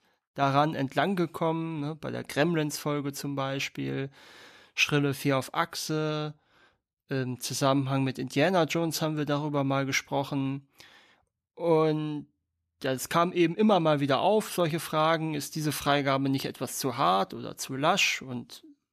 Daran entlanggekommen, ne, bei der Kremlins Folge zum Beispiel, schrille Vier auf Achse, im Zusammenhang mit Indiana Jones haben wir darüber mal gesprochen. Und ja, es kam eben immer mal wieder auf, solche Fragen, ist diese Freigabe nicht etwas zu hart oder zu lasch und